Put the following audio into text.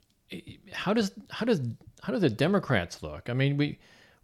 how does how does how does how do the Democrats look? I mean,